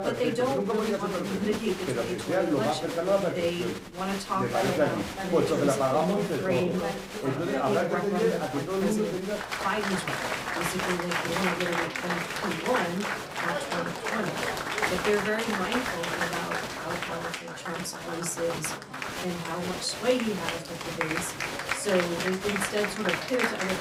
but they don't really want to relitigate the 2020 election. I mean, they want to talk about the midterms in the frame of uh, being a referendum on President Biden's record. Basically, like they want to litigate 2021, not 2020. But they're very mindful about how powerful Trump's voice is and how much sway he has with the base. So they instead sort of pivot to other